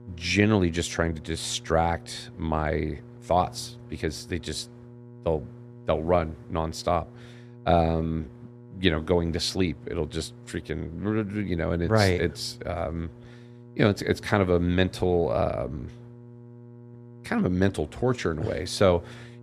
generally just trying to distract my thoughts because they just they'll they'll run nonstop. Um you know, going to sleep, it'll just freaking you know, and it's right. it's um you know it's it's kind of a mental um kind of a mental torture in a way. So